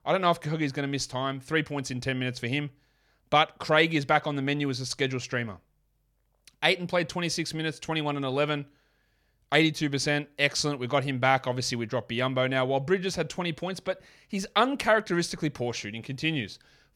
I don't know if is going to miss time. Three points in 10 minutes for him but craig is back on the menu as a scheduled streamer aiton played 26 minutes 21 and 11 82% excellent we got him back obviously we dropped Biumbo now while bridges had 20 points but he's uncharacteristically poor shooting continues